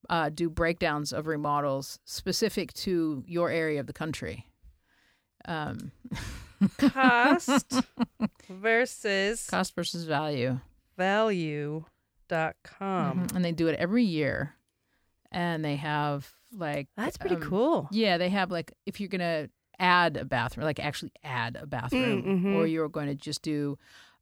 uh, do breakdowns of remodels specific to your area of the country. Um. Cost versus cost versus value. Value. Mm-hmm. and they do it every year, and they have like that's um, pretty cool. Yeah, they have like if you're gonna. Add a bathroom, like actually add a bathroom, mm-hmm. or you're going to just do